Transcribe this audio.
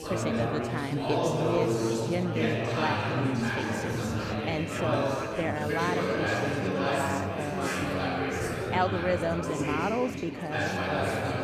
of the time it misgendered Black women's faces, and so there are a lot of issues with a lot of these algorithms and models because of